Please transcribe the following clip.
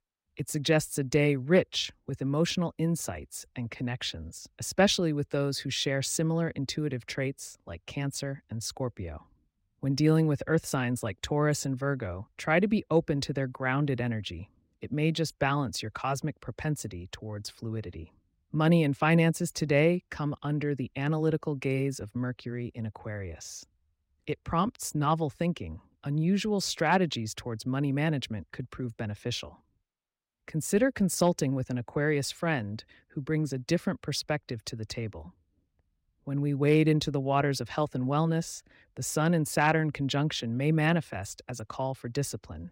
It suggests a day rich with emotional insights and connections, especially with those who share similar intuitive traits like Cancer and Scorpio. When dealing with earth signs like Taurus and Virgo, try to be open to their grounded energy. It may just balance your cosmic propensity towards fluidity. Money and finances today come under the analytical gaze of Mercury in Aquarius, it prompts novel thinking. Unusual strategies towards money management could prove beneficial. Consider consulting with an Aquarius friend who brings a different perspective to the table. When we wade into the waters of health and wellness, the Sun and Saturn conjunction may manifest as a call for discipline.